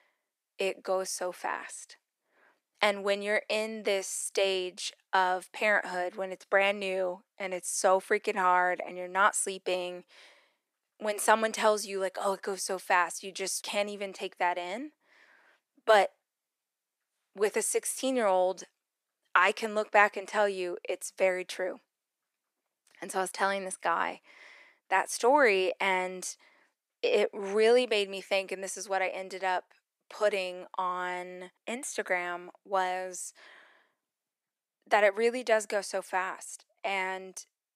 it goes so fast. And when you're in this stage of parenthood, when it's brand new and it's so freaking hard and you're not sleeping, when someone tells you, like, oh, it goes so fast, you just can't even take that in. But with a 16 year old, i can look back and tell you it's very true and so i was telling this guy that story and it really made me think and this is what i ended up putting on instagram was that it really does go so fast and